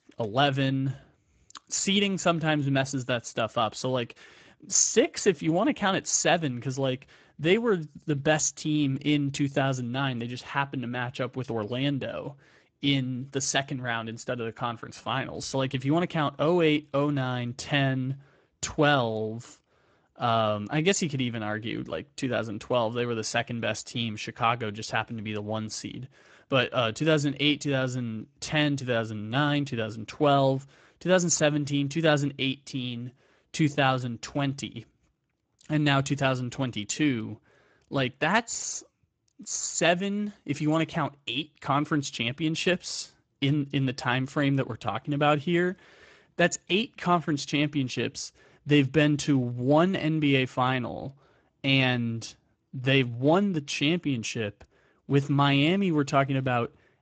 Seeding sometimes messes that stuff up. So, like, six, if you want to count it seven, because, like, they were the best team in 2009. They just happened to match up with Orlando in the second round instead of the conference finals. So, like, if you want to count 08, 09, 10, Twelve. I guess you could even argue like 2012. They were the second best team. Chicago just happened to be the one seed. But uh, 2008, 2010, 2009, 2012, 2017, 2018, 2020, and now 2022. Like that's seven. If you want to count eight conference championships in in the time frame that we're talking about here, that's eight conference championships. They've been to 1 NBA final and they've won the championship with Miami we're talking about